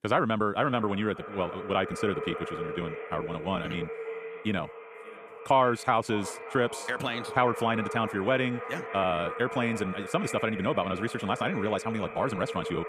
Cause I remember, I remember when you were at the, well, what I consider the peak, which was when you're doing Howard 101. Mm-hmm. I mean, you know, cars, houses, trips, airplanes, Howard flying into town for your wedding. Yeah. Uh, airplanes and I, some of the stuff I didn't even know about when I was researching last night. I didn't realize how many like bars and restaurants you op-